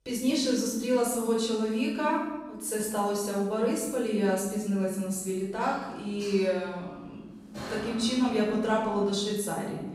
пізніше зустріла свого чоловіка. Це сталося у Борисполі. Я спізнилася на свій літак, і таким чином я потрапила до Швейцарії.